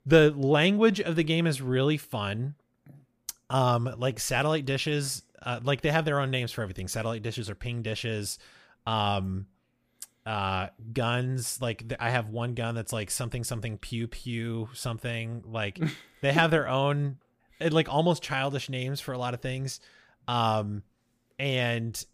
The language of the game is really fun. Um, Like satellite dishes, uh, like they have their own names for everything. Satellite dishes are ping dishes. Um, uh guns like the, I have one gun that's like something something pew pew something like they have their own like almost childish names for a lot of things. Um, and